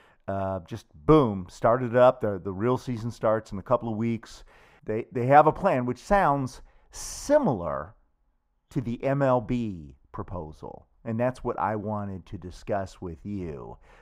uh, just boom started up. The, the real season starts in a couple of weeks. They they have a plan, which sounds similar to the mlb proposal and that's what i wanted to discuss with you